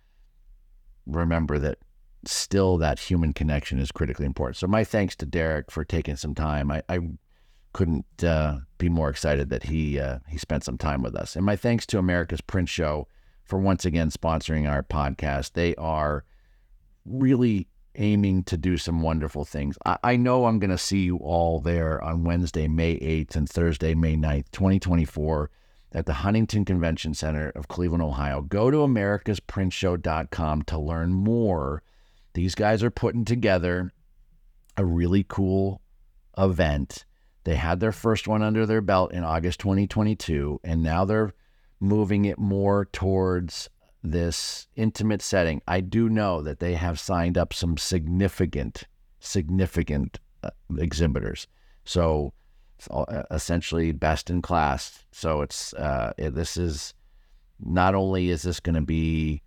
remember that still that human connection is critically important. So, my thanks to Derek for taking some time. I, I couldn't uh, be more excited that he, uh, he spent some time with us. And my thanks to America's Print Show for once again sponsoring our podcast. They are really aiming to do some wonderful things. I, I know I'm going to see you all there on Wednesday, May 8th, and Thursday, May 9th, 2024. At the Huntington Convention Center of Cleveland, Ohio. Go to americasprintshow.com to learn more. These guys are putting together a really cool event. They had their first one under their belt in August 2022, and now they're moving it more towards this intimate setting. I do know that they have signed up some significant, significant uh, exhibitors. So, essentially best in class. So it's, uh, this is not only is this going to be